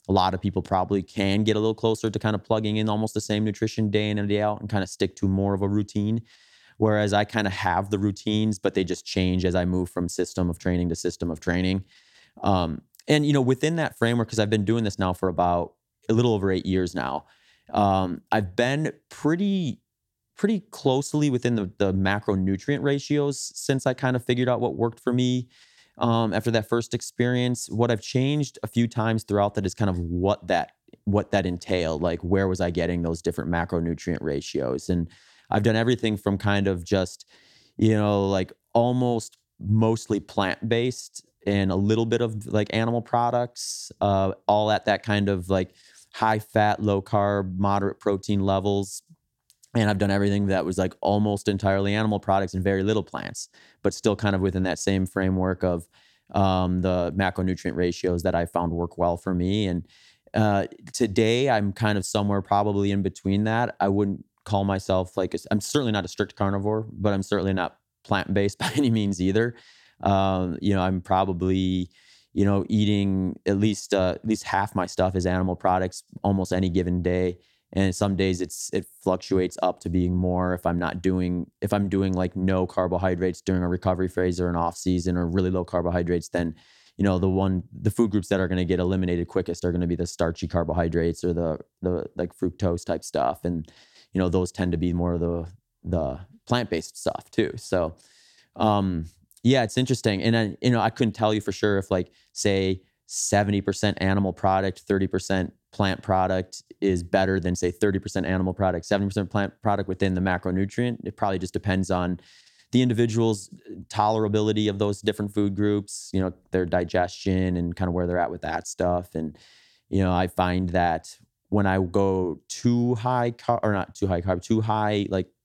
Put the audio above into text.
A lot of people probably can get a little closer to kind of plugging in almost the same nutrition day in and day out and kind of stick to more of a routine. Whereas I kind of have the routines, but they just change as I move from system of training to system of training. Um, and, you know, within that framework, because I've been doing this now for about a little over eight years now, um, I've been pretty pretty closely within the, the macronutrient ratios since i kind of figured out what worked for me um, after that first experience what i've changed a few times throughout that is kind of what that what that entailed like where was i getting those different macronutrient ratios and i've done everything from kind of just you know like almost mostly plant based and a little bit of like animal products uh, all at that kind of like high fat low carb moderate protein levels and i've done everything that was like almost entirely animal products and very little plants but still kind of within that same framework of um, the macronutrient ratios that i found work well for me and uh, today i'm kind of somewhere probably in between that i wouldn't call myself like a, i'm certainly not a strict carnivore but i'm certainly not plant-based by any means either uh, you know i'm probably you know eating at least uh, at least half my stuff is animal products almost any given day and some days it's it fluctuates up to being more if I'm not doing if I'm doing like no carbohydrates during a recovery phase or an off-season or really low carbohydrates, then you know, the one the food groups that are going to get eliminated quickest are going to be the starchy carbohydrates or the the like fructose type stuff. And you know, those tend to be more of the the plant-based stuff too. So um yeah, it's interesting. And then you know, I couldn't tell you for sure if like say 70% animal product, 30% plant product is better than say 30% animal product 70% plant product within the macronutrient it probably just depends on the individual's tolerability of those different food groups you know their digestion and kind of where they're at with that stuff and you know i find that when i go too high carb or not too high carb too high like